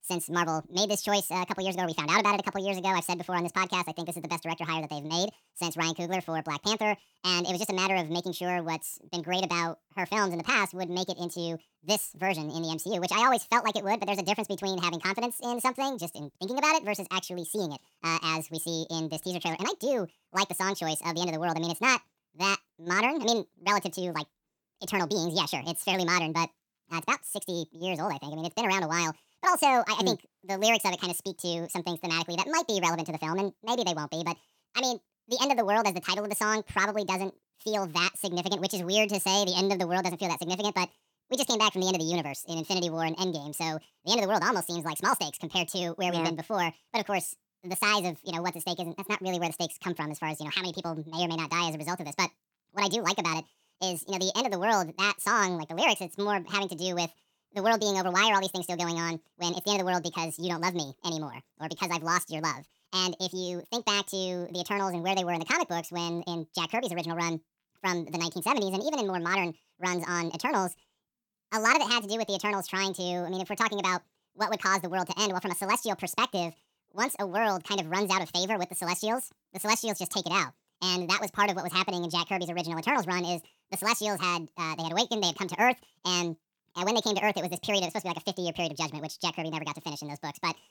since Marvel made this choice uh, a couple years ago, or we found out about it a couple years ago. I've said before on this podcast, I think this is the best director hire that they've made since Ryan Kugler for Black Panther. And it was just a matter of making sure what's been great about her films in the past would make it into. This version in the MCU, which I always felt like it would, but there's a difference between having confidence in something just in thinking about it versus actually seeing it, uh, as we see in this teaser trailer. And I do like the song choice of The End of the World. I mean, it's not that modern. I mean, relative to like Eternal Beings, yeah, sure, it's fairly modern, but uh, it's about 60 years old, I think. I mean, it's been around a while. But also, I, I mm. think the lyrics of it kind of speak to some things thematically that might be relevant to the film, and maybe they won't be. But I mean, The End of the World, as the title of the song, probably doesn't feel that significant, which is weird to say. The End of the World doesn't feel that significant, but we just came back from The End of the Universe in Infinity War and Endgame. So The End of the World almost seems like small stakes compared to where we've yeah. been before. But of course, the size of you know what's at stake isn't that's not really where the stakes come from as far as you know how many people may or may not die as a result of this but what i do like about it is you know the end of the world that song like the lyrics it's more having to do with the world being over why are all these things still going on when it's the end of the world because you don't love me anymore or because i've lost your love and if you think back to the Eternals and where they were in the comic books, when in Jack Kirby's original run from the 1970s, and even in more modern runs on Eternals, a lot of it had to do with the Eternals trying to. I mean, if we're talking about what would cause the world to end, well, from a celestial perspective, once a world kind of runs out of favor with the Celestials, the Celestials just take it out and that was part of what was happening in jack kirby's original eternals run is the celestials had uh, they had awakened they had come to earth and, and when they came to earth it was this period of, it was supposed to be like a 50 year period of judgment which jack kirby never got to finish in those books but